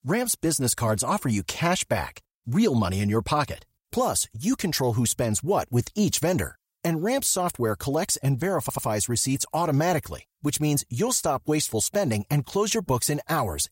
ramp's business cards offer you cash back real money in your pocket plus you control who spends what with each vendor and ramp's software collects and verifies receipts automatically which means you'll stop wasteful spending and close your books in hours